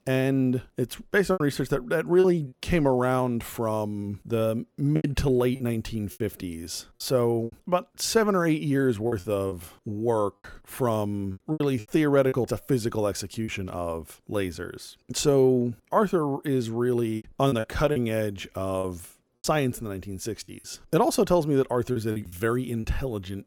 And it's based on research that, that really came around from the mid to late 1950s. So about seven or eight years worth of work from really theoretical to physical execution. Of lasers. So Arthur is really on the cutting edge of. Science in the 1960s. It also tells me that Arthur is a very intelligent